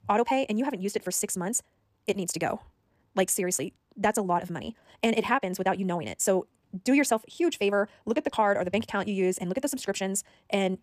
auto pay and you haven't used it for six months it needs to go like seriously that's a lot of money and it happens without you knowing it so do yourself a huge favor look at the card or the bank account you use and look at the subscriptions and